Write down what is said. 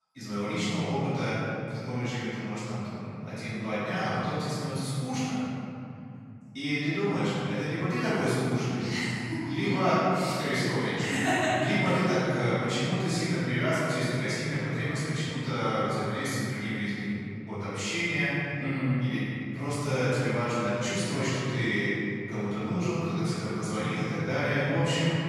Из моего личного опыта в таком режиме ты можешь там, там один-два дня, а потом тебе становится скучно. И ты думаешь, это либо ты такой скучный, либо, скорее всего, конечно, либо ты так почему-то сильно привязан, у тебя есть такая сильная потребность почему-то взаимодействия с другими людьми. Код общения mm-hmm. или просто тебе важно чувствовать, что ты кому-то нужен, кто-то тебе там позвонит и так далее. Ну, в общем,